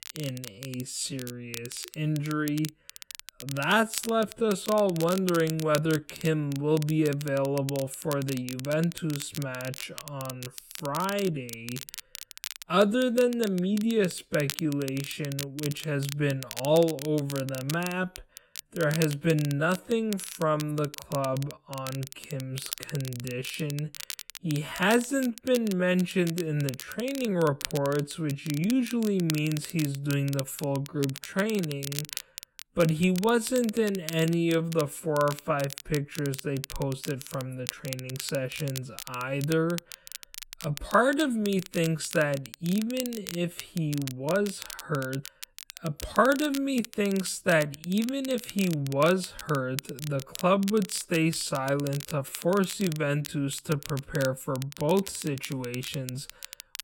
in a serious injury. That's left us all wondering whether Kim will be available for the Juventus match on Friday. Other than the media speculation, which has been all over the map, there has been nothing from the club on Kim's condition. He hasn't been mentioned in the training reports, which usually means he's doing the full group training, but he wasn't in any of the 4 or 5 pictures they posted from the training sessions either. A part of me thinks that even if he was hurt, a part of me thinks that even if he was hurt, the club would stay silent to force Juventus to prepare for both situations